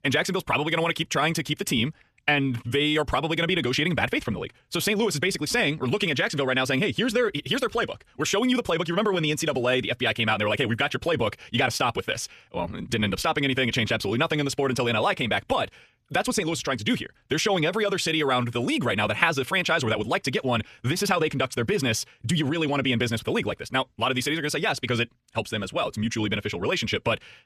And Jacksonville's probably gonna wanna keep trying to keep the team, and they are probably gonna be negotiating in bad faith from the league. So St. Louis is basically saying or looking at Jacksonville right now, saying, hey, here's their here's their playbook. We're showing you the playbook. You remember when the NCAA, the FBI came out and they were like, hey, we've got your playbook. You gotta stop with this well it didn't end up stopping anything it changed absolutely nothing in the sport until the NLI came back but that's what St. Louis is trying to do here they're showing every other city around the league right now that has a franchise or that would like to get one this is how they conduct their business do you really want to be in business with a league like this now a lot of these cities are going to say yes because it helps them as well it's a mutually beneficial relationship but